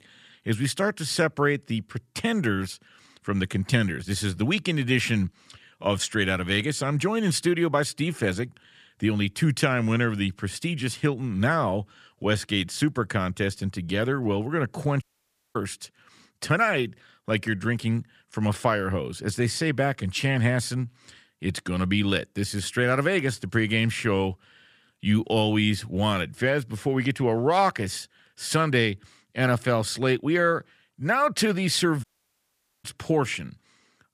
as we start to separate the pretenders from the contenders. This is the weekend edition of Straight Out of Vegas. I'm joined in studio by Steve Fezzik, the only two time winner of the prestigious Hilton Now Westgate Super Contest. And together, well, we're going to quench thirst tonight like you're drinking from a fire hose. As they say back in Chan Chanhassen, It's going to be lit. This is straight out of Vegas, the pregame show you always wanted. Fez, before we get to a raucous Sunday NFL slate, we are now to the survive advance portion